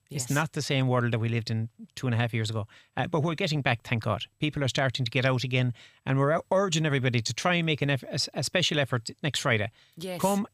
Yes. It's not the same world that we lived in two and a half years ago. Uh, but we're getting back, thank God. People are starting to get out again. And we're out urging everybody to try and make an eff- a, a special effort next Friday. Yes. Come